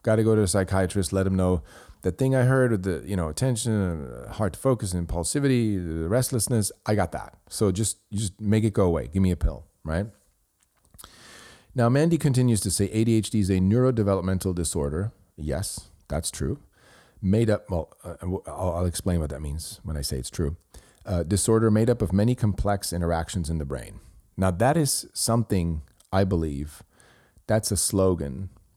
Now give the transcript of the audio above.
gotta to go to a psychiatrist let him know the thing i heard with the you know attention hard to focus impulsivity the restlessness i got that so just you just make it go away give me a pill right now mandy continues to say adhd is a neurodevelopmental disorder yes that's true made up well uh, i'll explain what that means when i say it's true uh, disorder made up of many complex interactions in the brain now that is something i believe that's a slogan